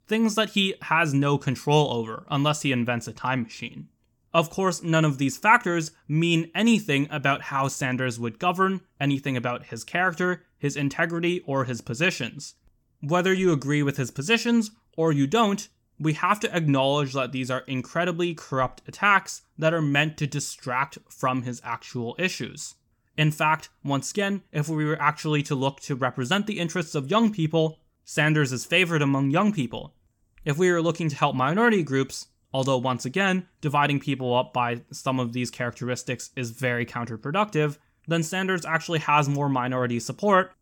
Things that he has no control over, unless he invents a time machine. Of course, none of these factors mean anything about how Sanders would govern, anything about his character, his integrity, or his positions. Whether you agree with his positions or you don't, we have to acknowledge that these are incredibly corrupt attacks that are meant to distract from his actual issues. In fact, once again, if we were actually to look to represent the interests of young people, Sanders is favored among young people. If we are looking to help minority groups, although once again, dividing people up by some of these characteristics is very counterproductive, then Sanders actually has more minority support,